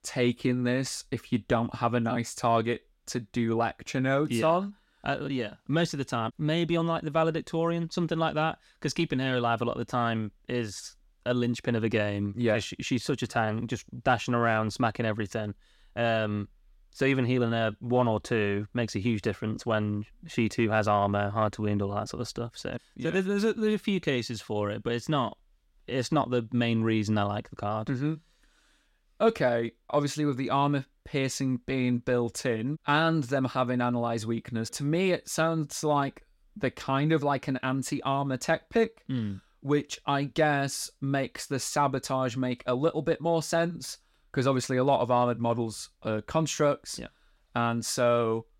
taking this if you don't have a nice target to do lecture notes yeah. on. Uh, yeah, most of the time, maybe on like the valedictorian, something like that. Because keeping hair alive a lot of the time is. A linchpin of a game. Yeah, she, she's such a tank, just dashing around, smacking everything. Um, so even healing her one or two makes a huge difference when she too has armor, hard to wind, all that sort of stuff. So, yeah. so there's, there's, a, there's a few cases for it, but it's not it's not the main reason I like the card. Mm-hmm. Okay, obviously with the armor piercing being built in and them having analyze weakness, to me it sounds like they're kind of like an anti armor tech pick. Mm. Which I guess makes the sabotage make a little bit more sense because obviously a lot of armored models are constructs. Yeah. And so uh,